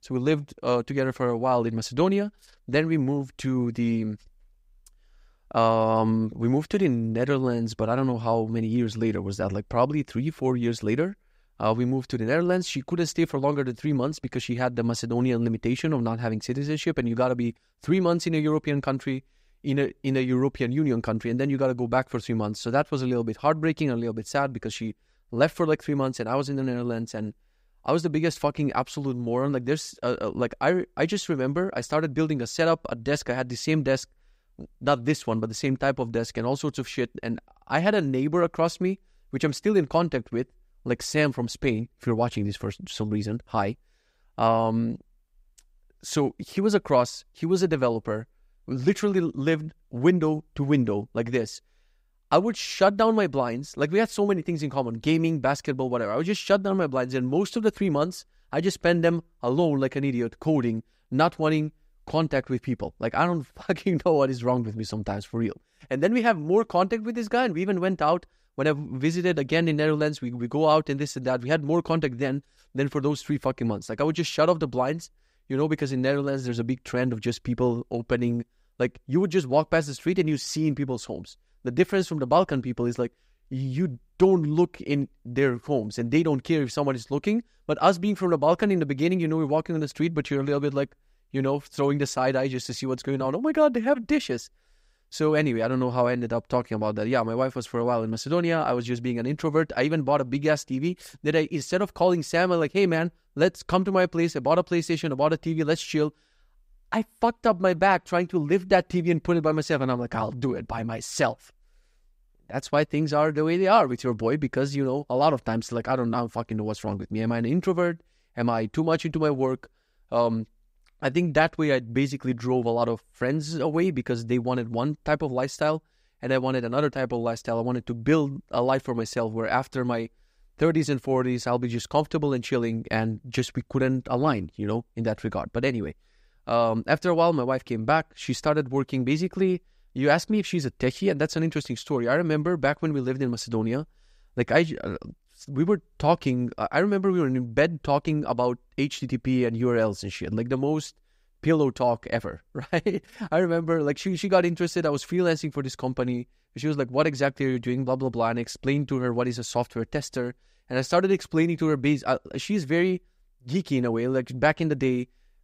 So we lived uh, together for a while in Macedonia. Then we moved to the, um, we moved to the Netherlands. But I don't know how many years later was that? Like probably three, four years later. Uh, we moved to the Netherlands. She couldn't stay for longer than three months because she had the Macedonian limitation of not having citizenship. And you got to be three months in a European country, in a in a European Union country, and then you got to go back for three months. So that was a little bit heartbreaking, a little bit sad because she left for like three months and I was in the Netherlands. And I was the biggest fucking absolute moron. Like, there's, uh, uh, like, I, I just remember I started building a setup, a desk. I had the same desk, not this one, but the same type of desk and all sorts of shit. And I had a neighbor across me, which I'm still in contact with. Like Sam from Spain, if you're watching this for some reason, hi. Um, so he was across. He was a developer. Literally lived window to window like this. I would shut down my blinds. Like we had so many things in common: gaming, basketball, whatever. I would just shut down my blinds, and most of the three months, I just spend them alone, like an idiot, coding, not wanting contact with people. Like I don't fucking know what is wrong with me sometimes, for real. And then we have more contact with this guy, and we even went out. When I visited again in Netherlands, we, we go out and this and that. We had more contact then than for those three fucking months. Like I would just shut off the blinds, you know, because in Netherlands, there's a big trend of just people opening. Like you would just walk past the street and you see in people's homes. The difference from the Balkan people is like you don't look in their homes and they don't care if someone is looking. But us being from the Balkan in the beginning, you know, we're walking on the street, but you're a little bit like, you know, throwing the side eye just to see what's going on. Oh, my God, they have dishes. So anyway, I don't know how I ended up talking about that. Yeah, my wife was for a while in Macedonia. I was just being an introvert. I even bought a big ass TV that I, instead of calling Sam, i like, "Hey man, let's come to my place." I bought a PlayStation, I bought a TV. Let's chill. I fucked up my back trying to lift that TV and put it by myself, and I'm like, "I'll do it by myself." That's why things are the way they are with your boy, because you know a lot of times, like, I don't know fucking know what's wrong with me. Am I an introvert? Am I too much into my work? Um. I think that way I basically drove a lot of friends away because they wanted one type of lifestyle and I wanted another type of lifestyle. I wanted to build a life for myself where after my 30s and 40s, I'll be just comfortable and chilling and just we couldn't align, you know, in that regard. But anyway, um, after a while, my wife came back. She started working. Basically, you asked me if she's a techie, and that's an interesting story. I remember back when we lived in Macedonia, like I. Uh, we were talking. I remember we were in bed talking about HTTP and URLs and shit, like the most pillow talk ever, right? I remember, like she she got interested. I was freelancing for this company. She was like, "What exactly are you doing?" Blah blah blah. And I explained to her what is a software tester. And I started explaining to her. Base, uh, she's very geeky in a way. Like back in the day,